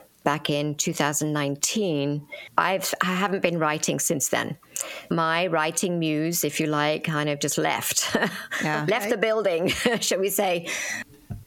back in 2019, I've, I haven't been writing since then. My writing muse, if you like, kind of just left, yeah. left right. the building, shall we say,